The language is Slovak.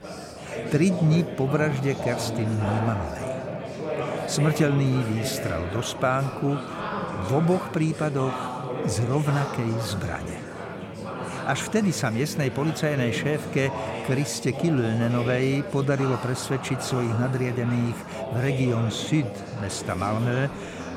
tri dni po vražde Kerstin Neumannovej. Smrteľný výstrel do spánku, v oboch prípadoch z rovnakej zbrane. Až vtedy sa miestnej policajnej šéfke Kriste Kilnenovej podarilo presvedčiť svojich nadriadených v región syd mesta Malmö,